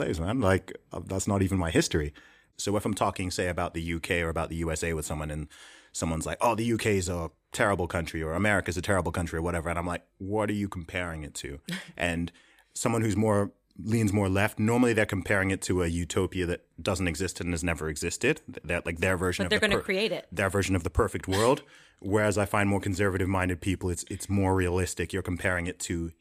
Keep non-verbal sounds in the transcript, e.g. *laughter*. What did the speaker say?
man. Like, that's not even my history. So if I'm talking, say, about the UK or about the USA with someone and someone's like, oh, the UK is a terrible country or America is a terrible country or whatever. And I'm like, what are you comparing it to? *laughs* and someone who's more, leans more left. Normally they're comparing it to a utopia that doesn't exist and has never existed. They're, like, their version but of they're the gonna per- create it. Their version of the perfect world. *laughs* Whereas I find more conservative minded people it's it's more realistic. You're comparing it to